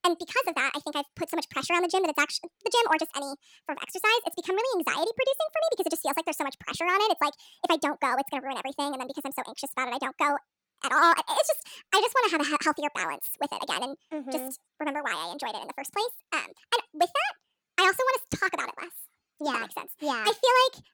And because of that, I think I've put so much pressure on the gym that it's actually the gym or just any form of exercise. It's become really anxiety producing for me because it just feels like there's so much pressure on it. It's like if I don't go, it's going to ruin everything. And then because I'm so anxious about it, I don't go at all. It's just, I just want to have a healthier balance with it again and mm-hmm. just remember why I enjoyed it in the first place. Um, and with that, i also want to talk about it less if yeah that makes sense yeah i feel like